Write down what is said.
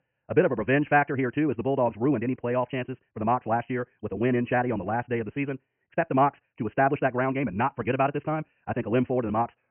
A bit of a revenge factor here too as the Bulldogs ruined any playoff chances for the Mocs last year with a win in Chatty on the last day of the season. Expect the Mocs to establish that ground game and not forget about it this time. I think a limb forward and the Mocs